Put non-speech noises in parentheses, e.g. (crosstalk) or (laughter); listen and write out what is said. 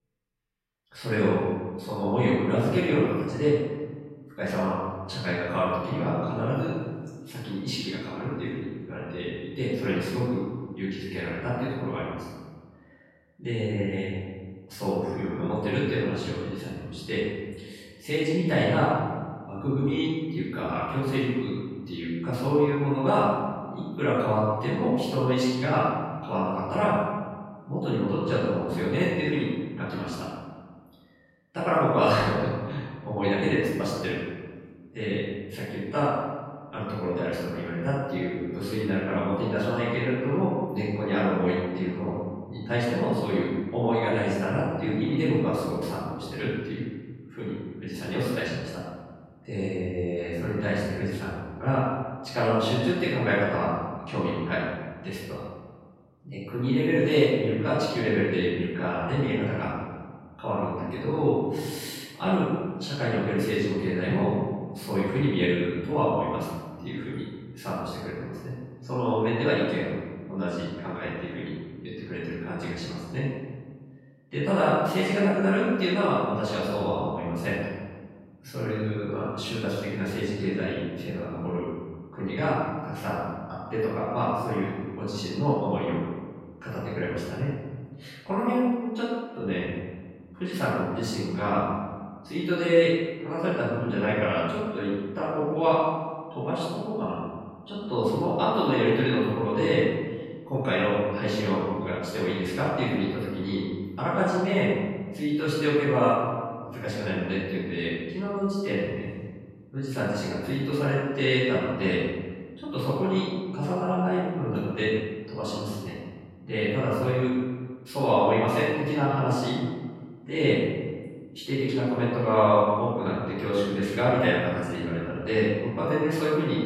それを、その思いを裏付けるような形で、深井さんは社会が変わるときには必ず先に意識が変わるっていうふうに言われていて、それにすごく勇気づけられたっていうところがあります。で、そういうふうに思ってるっていう話を藤さんにもして、政治みたいな枠組みっていうか、強制力っていうかそういうものが、いくら変わっても人の意識が変わんなかったら元に戻っちゃうと思うんですよねっていうふうに書きました。だから僕は (laughs) 思いだけで突っ走ってる。で、さっき言ったあるところである人が言われたっていう部数になるから表に出さないけれども根っこにある思いっていうのに対してもそういう思いが大事だなっていう意味で僕はすごく賛同してるっていうふうに富士山にお伝えしました。で、それに対して富士山が力の集中っていう考え方は興味深いですとで。国レベルで見るか地球レベルで見るかで見え方が変わるんだけど、ある社会における政治も経済もそういうふうに見えるとは思いますっていうふうに賛同してくれてますね。その面では意見同じ考えっていうふうに言ってくれてる感じがしますね。で、ただ政治がなくなるっていうのは私はそうは思いませんと。そういう集奪的な政治経済制度が残る国がたたくくさんああっっててとかままあ、そういういいご自身の思いを語ってくれましたねこの辺ちょっとね、富士山自身がツイートで話された部分じゃないから、ちょっと一旦ここは飛ばしとこうかな。ちょっとその後のやりとりのところで、今回の配信を僕がしてもいいですかっていうふうに言った時に、あらかじめツイートしておけば恥ずかしくないのでっていうんで、昨日の時点でね、富士山自身がツイートされてたので、ちょっとそこに重ならない部分なので飛ばしますね。で、ただそういう、そうは思いません的な話で、否定的なコメントが多くなって恐縮ですが、みたいな形で言われたので、僕は全然そういうふうに